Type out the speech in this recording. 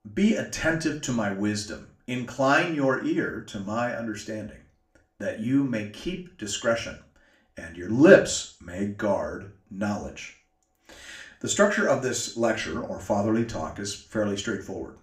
be attentive to my wisdom. Incline your ear to my understanding, that you may keep discretion and your lips may guard knowledge. The structure of this lecture or fatherly talk is fairly straightforward.